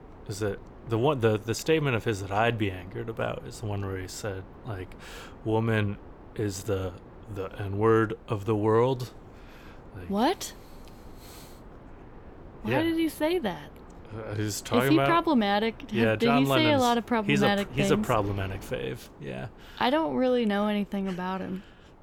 is it the one the the statement of his that i'd be angered about is the one where he said like woman is the the n word of the world like, what why yeah. did he say that uh, he's talking if he about problematic yeah, did John he say London's, a lot of problematic he's, a, he's things? a problematic fave yeah i don't really know anything about him